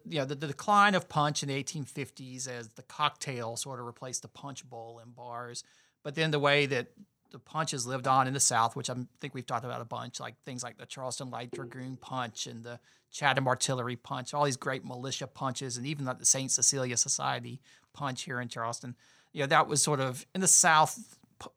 know, the the decline of punch in the 1850s as the cocktail sort of replaced the punch bowl in bars. But then the way that the punches lived on in the South, which I think we've talked about a bunch, like things like the Charleston Light Dragoon Punch and the Chatham Artillery Punch, all these great militia punches, and even like the St. Cecilia Society Punch here in Charleston. Yeah, you know, that was sort of in the South. P-